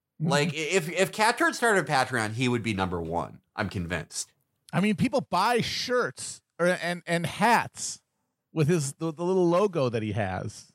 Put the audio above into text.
Like if if Turd started Patreon, he would be number one. I'm convinced. I mean, people buy shirts or, and and hats with his the, the little logo that he has,